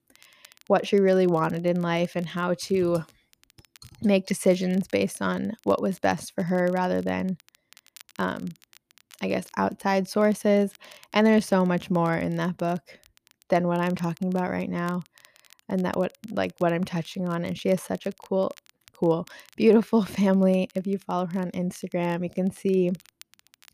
what she really wanted in life, and how to make decisions based on what was best for her rather than, um, I guess, outside sources. And there's so much more in that book than what i'm talking about right now and that what like what i'm touching on and she has such a cool cool beautiful family if you follow her on instagram you can see